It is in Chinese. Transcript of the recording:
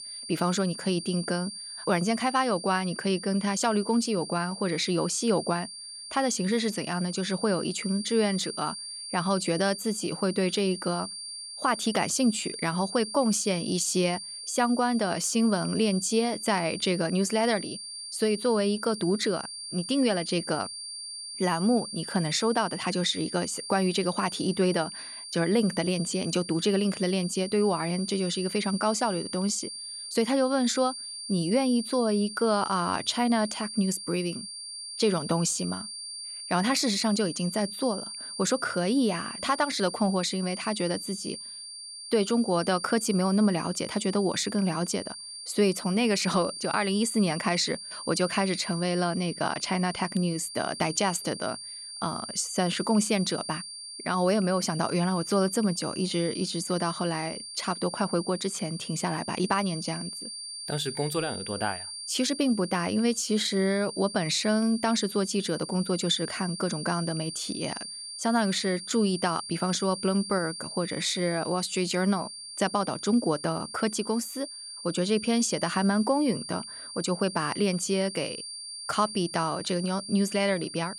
，比方说你可以定跟软件开发有关，你可以跟它效率攻击有关，或者是游戏有关。它的形式是怎样呢？就是会有一群志愿者。”然后觉得自己会对这个话题感兴趣，然后会贡献一些相关的新闻链接在这个 newsletter 里。所以作为一个读者，你订阅了这个栏目，你可能收到的它就是一个关于这个话题一堆的，就是 link 的链接，你就读这个 link 的链接。对于我而言，这就是一个非常高效率的东西。所以他就问说：“你愿意做一个啊、uh, China Tech News b r i t h i n g 这种东西吗？”然后他事实上就已经在做了。我说可以呀、啊。他当时的困惑是因为他觉得自己对中国的科技没有那么了解，他觉得我是更了解的。所以从那个时候，就二零一四年开始，我就开始成为了那个 China Tech News 的 Digest 的呃算是贡献者吧。然后我也没有想到，原来我做了这么久，一直一直做到后来差不多快回国之前停下来吧，一八年这样子。当时工作量有多大呀？其实并不大，因为其实我本身当时做记者的工作就是看各种各样的媒体，相当于是注意到，比方说 Bloomberg 或者是 Wall Street Journal 在报道中国的科技公司，我觉得这篇写的还蛮公允的，我就会把链接给 copy 到这个 new newsletter 里边